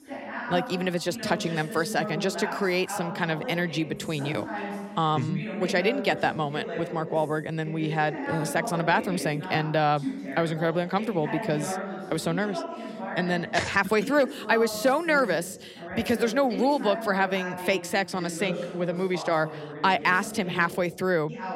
like even if it's just touching them for a second, just to create some kind of energy between you, um, mm-hmm. which I didn't get that moment with Mark Wahlberg. And then we had uh, sex on a bathroom sink, and uh, I was incredibly uncomfortable because I was so nervous. And then halfway through, I was so nervous because there's no rule book for having fake sex on a sink with a movie star. I asked him halfway through.